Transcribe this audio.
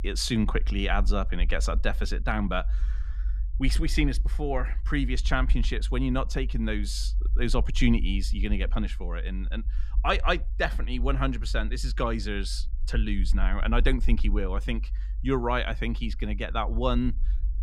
it soon quickly adds up and it gets that deficit down. But we, we've seen this before, previous championships. When you're not taking those those opportunities, you're going to get punished for it. And and I, I definitely, 100%, this is Geyser's to lose now. And I don't think he will. I think you're right. I think he's going to get that one,